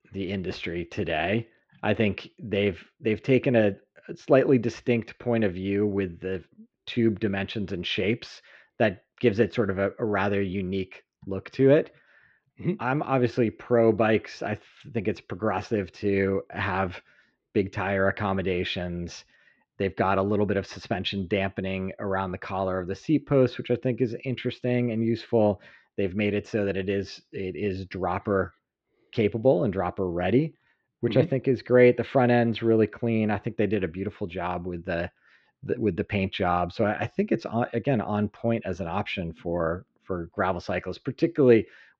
the industry today. I think they've they've taken a, a slightly distinct point of view with the tube dimensions and shapes that gives it sort of a, a rather unique look to it. Mm-hmm. I'm obviously pro bikes. I th- think it's progressive to have big tire accommodations. They've got a little bit of suspension dampening around the collar of the seat post, which I think is interesting and useful. They've made it so that it is it is dropper capable and dropper ready, which mm-hmm. I think is great. The front end's really clean. I think they did a beautiful job with the with the paint job so i think it's again on point as an option for for gravel cyclists, particularly